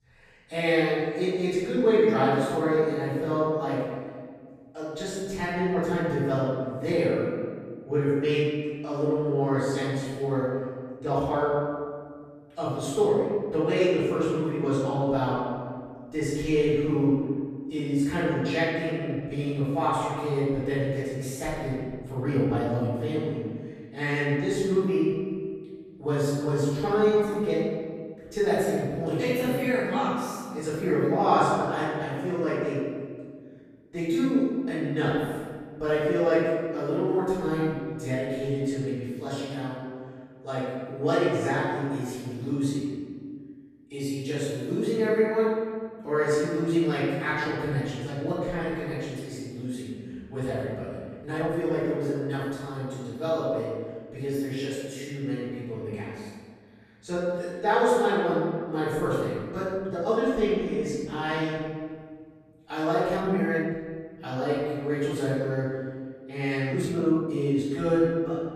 And it, it's a good way to drive the story, and I felt like just a tad bit more time developed there would have made a little more sense for the heart of the story. The way the first movie was all about this kid who is kind of rejecting being a foster kid, but then he gets accepted for real by a loving family, and this movie was was trying to get to that same point. It's a fear of loss. It's a fear of loss, but I I feel like they they do enough, but I feel like a little more time dedicated to maybe fleshing out like what exactly is he losing? Is he just losing everyone? Or is he losing like actual connections? Like what kind of connections is he losing with everybody? And I don't feel like there was enough time to develop it because there's just too many people in the cast. So that was my one, my first thing. But the other thing is, I, I like Helen Mirren, I like Rachel Zegler, and Lucy Liu is good. But